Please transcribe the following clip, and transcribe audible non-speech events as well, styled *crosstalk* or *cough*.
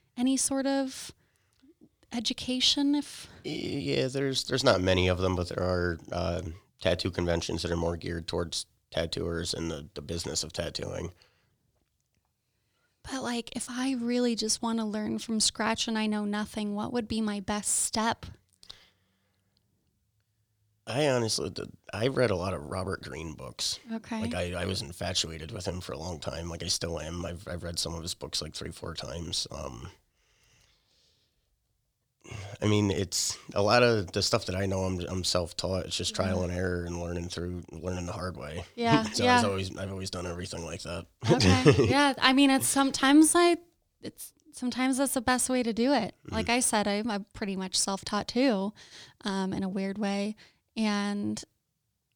any sort of education? If yeah, there's there's not many of them, but there are uh, tattoo conventions that are more geared towards tattooers and the, the business of tattooing but like if i really just want to learn from scratch and i know nothing what would be my best step i honestly did, i read a lot of robert green books okay like i i was infatuated with him for a long time like i still am i've i've read some of his books like 3 4 times um I mean, it's a lot of the stuff that I know I'm, I'm self taught. It's just trial yeah. and error and learning through, learning the hard way. Yeah. So yeah. Always, I've always done everything like that. Okay. *laughs* yeah. I mean, it's sometimes I it's sometimes that's the best way to do it. Like I said, I, I'm pretty much self taught too, um, in a weird way. And